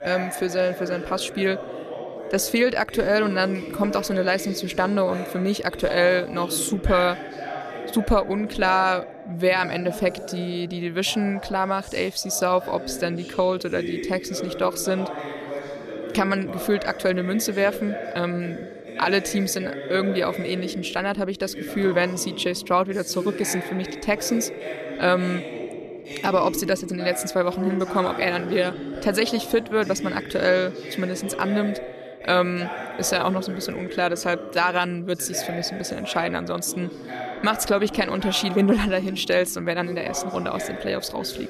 für sein für sein Passspiel. Das fehlt aktuell und dann kommt auch so eine Leistung zustande und für mich aktuell noch super super unklar, wer am Endeffekt die die Division klar macht. AFC South, ob es dann die Colts oder die Texans nicht doch sind, kann man gefühlt aktuell eine Münze werfen. Ähm, alle Teams sind irgendwie auf einem ähnlichen Standard, habe ich das Gefühl. Wenn CJ Stroud wieder zurück ist, sind für mich die Texans. Ähm, aber ob sie das jetzt in den letzten zwei Wochen hinbekommen, ob er dann wieder tatsächlich fit wird, was man aktuell zumindest annimmt, ähm, ist ja auch noch so ein bisschen unklar. Deshalb daran wird sich für mich so ein bisschen entscheiden. Ansonsten macht es, glaube ich, keinen Unterschied, wenn du dann dahin hinstellst und wer dann in der ersten Runde aus den Playoffs